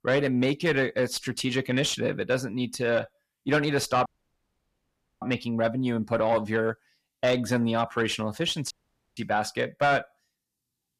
right and make it a, a strategic initiative it doesn't need to you don't need to stop making revenue and put all of your eggs in the operational efficiency basket, but